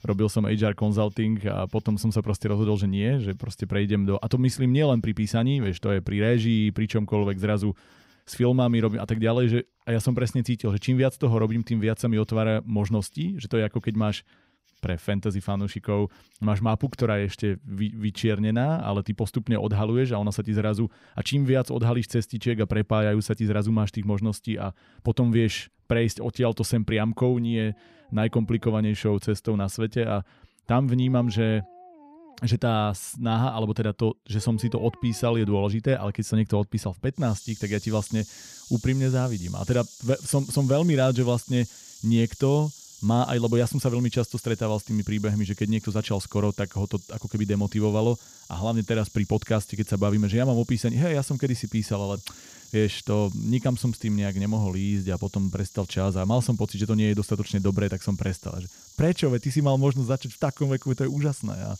robil som HR consulting a potom som sa proste rozhodol, že nie, že proste prejdem do... A to myslím nielen pri písaní, vieš, to je pri režii, pri čomkoľvek zrazu, s filmami robím a tak ďalej. Že, a ja som presne cítil, že čím viac toho robím, tým viac sa mi otvára možnosti, že to je ako keď máš pre fantasy fanúšikov. Máš mapu, ktorá je ešte vyčernená, vyčiernená, ale ty postupne odhaluješ a ona sa ti zrazu, a čím viac odhalíš cestičiek a prepájajú sa ti zrazu, máš tých možností a potom vieš prejsť odtiaľto sem priamkou, nie najkomplikovanejšou cestou na svete a tam vnímam, že, že tá snaha, alebo teda to, že som si to odpísal, je dôležité, ale keď sa niekto odpísal v 15, tak ja ti vlastne úprimne závidím. A teda ve, som, som veľmi rád, že vlastne niekto, má aj, lebo ja som sa veľmi často stretával s tými príbehmi, že keď niekto začal skoro, tak ho to ako keby demotivovalo. A hlavne teraz pri podcaste, keď sa bavíme, že ja mám opísanie, hej, ja som kedy si písal, ale vieš, to nikam som s tým nejak nemohol ísť a potom prestal čas a mal som pocit, že to nie je dostatočne dobré, tak som prestal. Že prečo, veď ty si mal možnosť začať v takom veku, ve to je úžasné. A